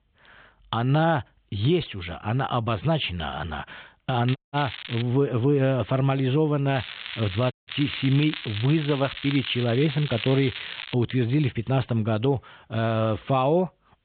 она есть уже, она обозначена, она она формализована в 27 вызовах перед человечеством, которые утвердили в 2015 году ФАО,